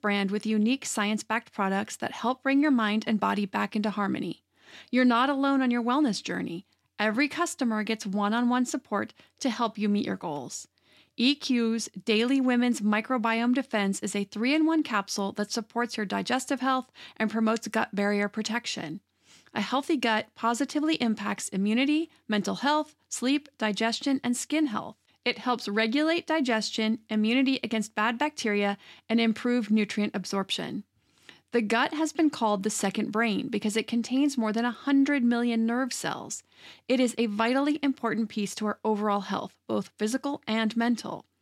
brand with unique science backed products that help bring your mind and body back into harmony. You're not alone on your wellness journey, every customer gets one on one support to help you meet your goals. EQ's Daily Women's Microbiome Defense is a three in one capsule that supports your digestive health and promotes gut barrier protection. A healthy gut positively impacts immunity, mental health, sleep, digestion, and skin health. It helps regulate digestion, immunity against bad bacteria, and improve nutrient absorption. The gut has been called the second brain because it contains more than 100 million nerve cells. It is a vitally important piece to our overall health, both physical and mental.